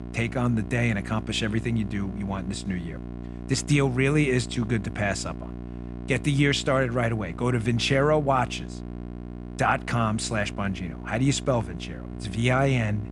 Take on the day and accomplish everything you do you want in this new year. This deal really is too good to pass up on. Get the year started right away. Go to vincerowatches.com slash Bongino. How do you spell Vincero? It's